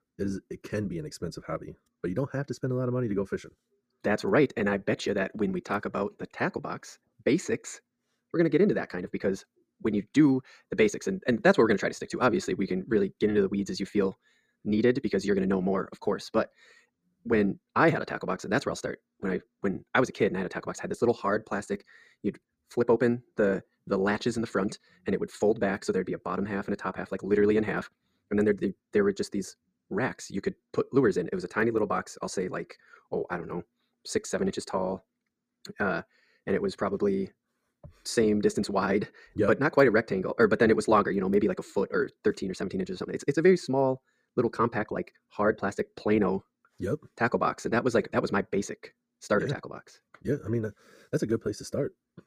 It is it can be an expensive hobby, but you don't have to spend a lot of money to go fishing. That's right. And I bet you that when we talk about the tackle box basics, we're going to get into that kind of because when you do the basics and, and that's what we're going to try to stick to. Obviously, we can really get into the weeds as you feel needed because you're going to know more, of course. But when I had a tackle box, and that's where I'll start, when I when I was a kid and I had a tackle box, I had this little hard plastic you'd flip open the the latches in the front, and it would fold back, so there'd be a bottom half and a top half, like literally in half and then there there were just these racks you could put lures in it was a tiny little box, I'll say like oh, I don't know, six, seven inches tall, uh and it was probably same distance wide yep. but not quite a rectangle or but then it was longer you know maybe like a foot or 13 or 17 inches or something it's it's a very small little compact like hard plastic plano yep tackle box and that was like that was my basic starter yeah. tackle box yeah i mean that's a good place to start